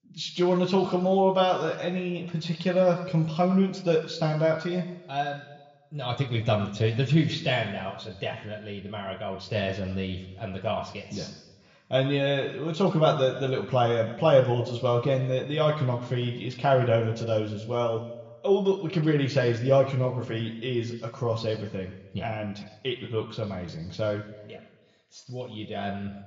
do you want to talk more about the, any particular components that stand out to you um no i think we've done the two the two standouts are definitely the marigold stairs and the and the gaskets yeah and yeah we're talking about the, the little player player boards as well again the, the iconography is carried over to those as well. All that we can really say is the iconography is across everything yeah. and it looks amazing so yeah it's what you'd um